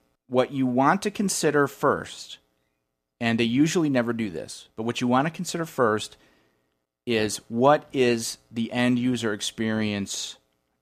what you want to consider first and they usually never do this but what you want to consider first is what is the end user experience